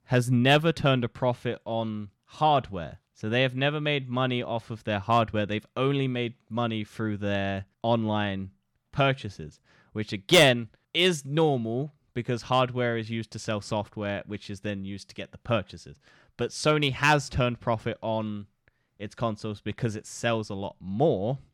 has never turned a profit on hardware. So they have never made money off of their hardware, they've only made money through their online purchases, which again is normal because hardware is used to sell software, which is then used to get the purchases. But Sony has turned profit on its consoles because it sells a lot more,